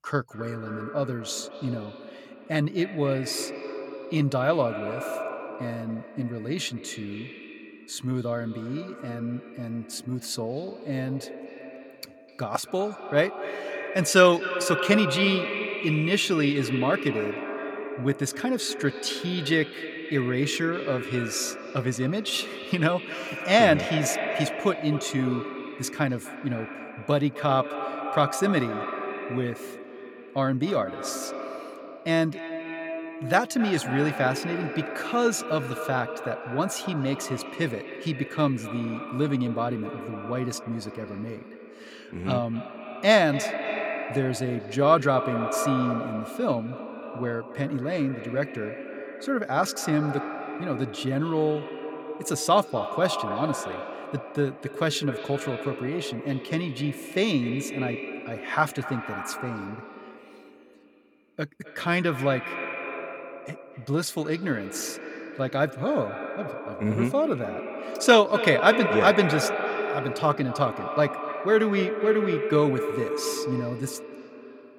Kirk Whalem and others, you know, and it was in dialogue with and in relation to smooth R and B and and smooth soul and gospel, right? And so, so Kenny G initially is marketed with this kind of strategic. Erasure of his of his image, you know, and mm-hmm. he's he's put into this kind of you know buddy cop proximity with R and B artists, and that to me is really fascinating because of the fact that once he makes his pivot, he becomes the living embodiment of the whitest music ever made. Mm-hmm. Um, and there's a jaw dropping scene in the film where Penny Lane, the director sort of asks him the you know the general it's a softball question honestly the, the the question of cultural appropriation and kenny g feigns and i i have to think that it's feigned a, a kind of like blissful ignorance like i've oh i've, I've mm-hmm. never thought of that so okay i've been yeah. i've been just i've been talking and talking like where do we where do we go with this you know this